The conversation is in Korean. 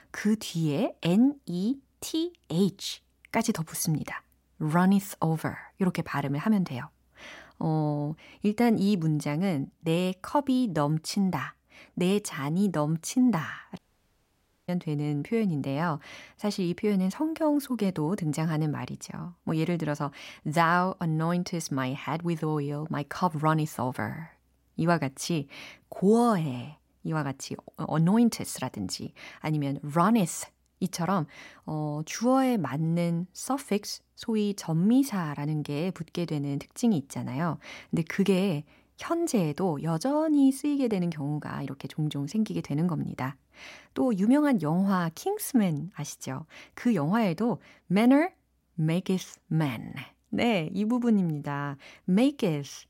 그 뒤에 neth까지 더 붙습니다. run is over. 이렇게 발음을 하면 돼요. 어, 일단 이 문장은 내 컵이 넘친다. 내 잔이 넘친다. 라고 하시면 되는 표현인데요. 사실 이 표현은 성경 속에도 등장하는 말이죠. 뭐 예를 들어서, thou anointest my head with oil, my cup runneth over. 이와 같이, 고어에 이와 같이, anointest 라든지, 아니면 runneth. 이처럼 어, 주어에 맞는 suffix, 소위 전미사라는 게 붙게 되는 특징이 있잖아요. 근데 그게 현재에도 여전히 쓰이게 되는 경우가 이렇게 종종 생기게 되는 겁니다. 또 유명한 영화 킹스맨 아시죠? 그 영화에도 manner maketh man. 네, 이 부분입니다. maketh,